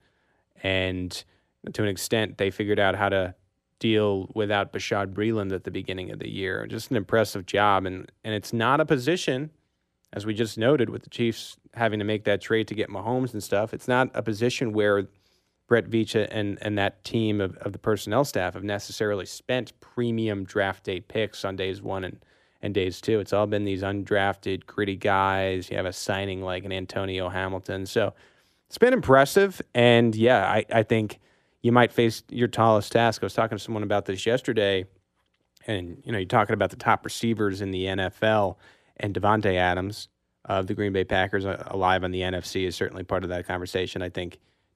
and to an extent, they figured out how to deal without Bashad Breland at the beginning of the year. Just an impressive job, and and it's not a position, as we just noted, with the Chiefs having to make that trade to get Mahomes and stuff. It's not a position where Brett Veach and and that team of of the personnel staff have necessarily spent premium draft day picks on days one and. And days too. It's all been these undrafted, gritty guys. You have a signing like an Antonio Hamilton. So it's been impressive. And yeah, I, I think you might face your tallest task. I was talking to someone about this yesterday. And, you know, you're talking about the top receivers in the NFL and Devontae Adams of uh, the Green Bay Packers uh, alive on the NFC is certainly part of that conversation. I think